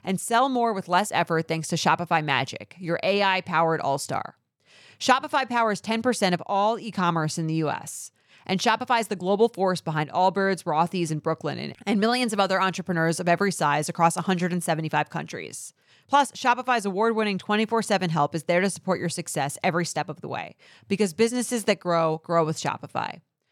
and sell more with less effort thanks to Shopify Magic, your AI-powered all-star. Shopify powers 10% of all e-commerce in the U.S., and Shopify is the global force behind Allbirds, Rothy's, and Brooklyn, and millions of other entrepreneurs of every size across 175 countries. Plus Shopify's award-winning 24/7 help is there to support your success every step of the way because businesses that grow grow with Shopify.